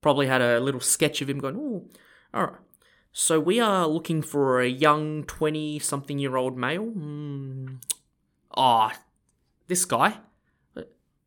probably had a little sketch of him going, "Oh, alright." So we are looking for a young, twenty-something-year-old male. Ah, mm. oh, this guy.